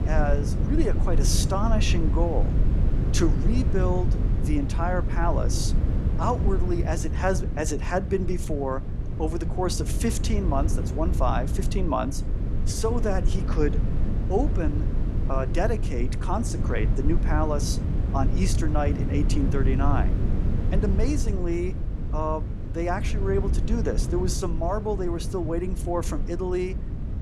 as really a quite astonishing goal to rebuild the entire palace outwardly as it has as it had been before over the course of 15 months. That's one five, 15 months, so that he could open, uh, dedicate, consecrate the new palace on Easter night in 1839. And amazingly uh, they actually were able to do this there was some marble they were still waiting for from italy